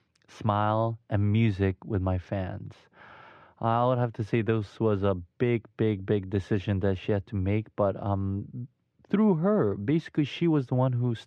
smile, and music with my fans. I would have to say, this was a big, big, big decision that she had to make. But um, through her, basically, she was the one who